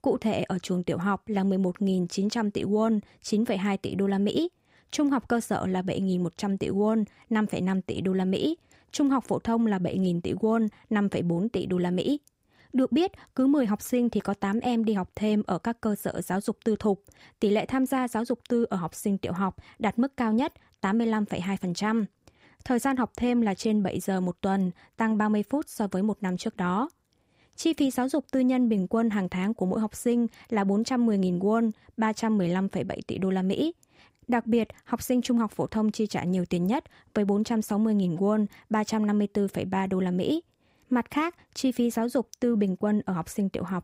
Cụ thể ở trường tiểu học là 11.900 tỷ won, 9,2 tỷ đô la Mỹ. Trung học cơ sở là 7.100 tỷ won, 5,5 tỷ đô la Mỹ. Trung học phổ thông là 7.000 tỷ won, 5,4 tỷ đô la Mỹ. Được biết, cứ 10 học sinh thì có 8 em đi học thêm ở các cơ sở giáo dục tư thục. Tỷ lệ tham gia giáo dục tư ở học sinh tiểu học đạt mức cao nhất 85,2%. Thời gian học thêm là trên 7 giờ một tuần, tăng 30 phút so với một năm trước đó. Chi phí giáo dục tư nhân bình quân hàng tháng của mỗi học sinh là 410.000 won, 315,7 tỷ đô la Mỹ. Đặc biệt, học sinh trung học phổ thông chi trả nhiều tiền nhất với 460.000 won, 354,3 đô la Mỹ. Mặt khác, chi phí giáo dục tư bình quân ở học sinh tiểu